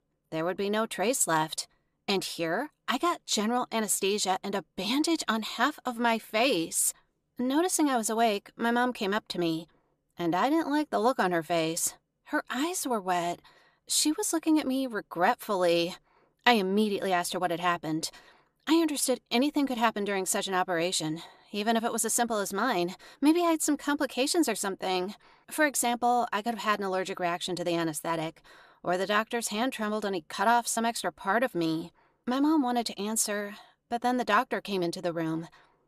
there would be no trace left. And here I got general anesthesia and a bandage on half of my face. Noticing I was awake, my mom came up to me, and I didn't like the look on her face. Her eyes were wet. She was looking at me regretfully. I immediately asked her what had happened. I understood anything could happen during such an operation, even if it was as simple as mine. Maybe I had some complications or something. For example, I could have had an allergic reaction to the anesthetic, or the doctor's hand trembled and he cut off some extra part of me. My mom wanted to answer, but then the doctor came into the room.